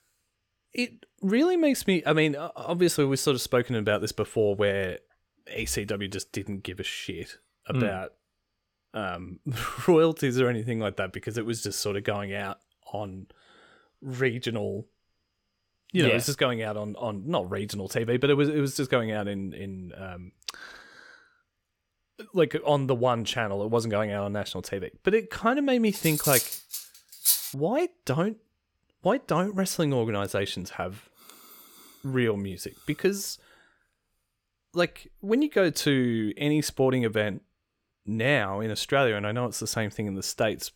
It really makes me, I mean, obviously we've sort of spoken about this before where. ACW just didn't give a shit about mm. um, royalties or anything like that because it was just sort of going out on regional. You know, yeah, it was just going out on, on not regional TV, but it was it was just going out in in um, like on the one channel. It wasn't going out on national TV, but it kind of made me think like, why don't why don't wrestling organizations have real music because like when you go to any sporting event now in australia and i know it's the same thing in the states